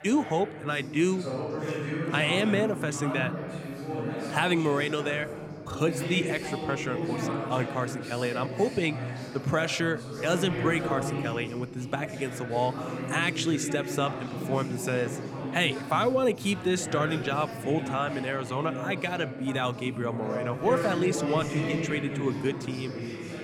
do hope and I do, I am manifesting that having Moreno there puts the extra pressure on course on Carson Kelly and I'm hoping the pressure doesn't break Carson Kelly and with his back against the wall actually steps up and performs and says, Hey, if I want to keep this starting job full time in Arizona, I gotta beat out Gabriel Moreno. Or if I at least want to get traded to a good team